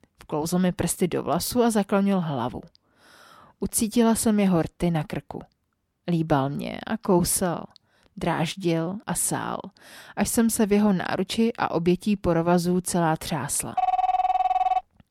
Vklouzl mi prsty do vlasu a zaklonil hlavu. Ucítila jsem jeho horty na krku. Líbal mě a kousal, dráždil a sál, až jsem se v jeho náruči a obětí porovazů celá třásla.